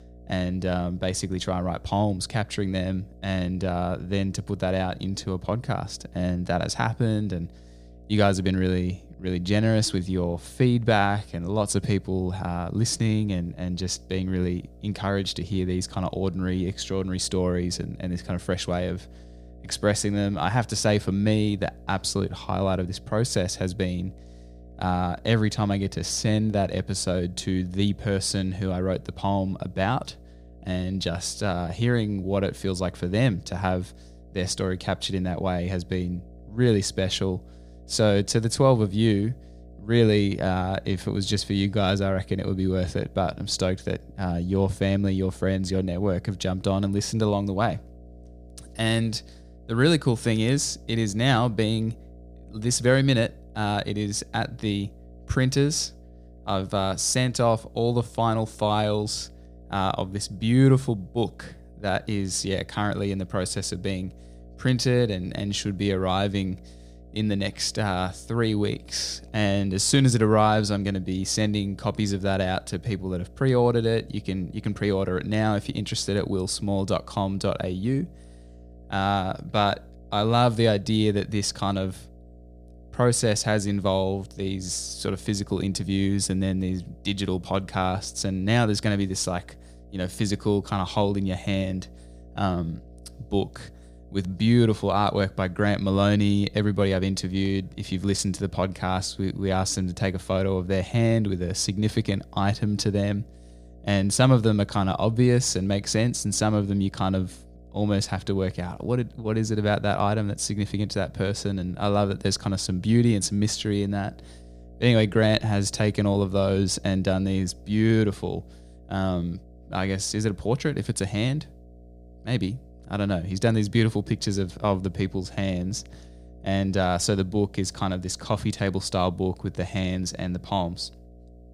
and um, basically try and write poems capturing them and uh, then to put that out into a podcast and that has happened and you guys have been really really generous with your feedback and lots of people uh, listening and and just being really encouraged to hear these kind of ordinary extraordinary stories and, and this kind of fresh way of Expressing them. I have to say, for me, the absolute highlight of this process has been uh, every time I get to send that episode to the person who I wrote the poem about and just uh, hearing what it feels like for them to have their story captured in that way has been really special. So, to the 12 of you, really, uh, if it was just for you guys, I reckon it would be worth it. But I'm stoked that uh, your family, your friends, your network have jumped on and listened along the way. And the really cool thing is it is now being this very minute uh, it is at the printers i've uh, sent off all the final files uh, of this beautiful book that is yeah currently in the process of being printed and, and should be arriving in the next uh, three weeks and as soon as it arrives i'm going to be sending copies of that out to people that have pre-ordered it you can you can pre-order it now if you're interested at willsmall.com.au uh, but I love the idea that this kind of process has involved these sort of physical interviews and then these digital podcasts. And now there's going to be this, like, you know, physical kind of holding your hand um, book with beautiful artwork by Grant Maloney. Everybody I've interviewed, if you've listened to the podcast, we, we asked them to take a photo of their hand with a significant item to them. And some of them are kind of obvious and make sense. And some of them you kind of, almost have to work out what did, what is it about that item that's significant to that person and I love that there's kind of some beauty and some mystery in that anyway Grant has taken all of those and done these beautiful um, I guess is it a portrait if it's a hand maybe I don't know he's done these beautiful pictures of, of the people's hands and uh, so the book is kind of this coffee table style book with the hands and the palms